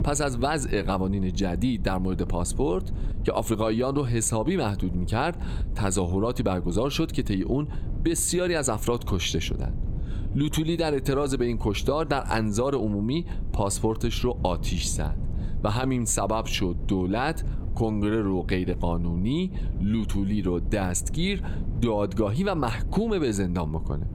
پس از وضع قوانین جدید در مورد پاسپورت که آفریقاییان رو حسابی محدود میکرد تظاهراتی برگزار شد که طی اون بسیاری از افراد کشته شدند. لوتولی در اعتراض به این کشتار در انظار عمومی پاسپورتش رو آتیش زد و همین سبب شد دولت کنگره رو غیرقانونی قانونی لوتولی رو دستگیر دادگاهی و محکوم به زندان بکنه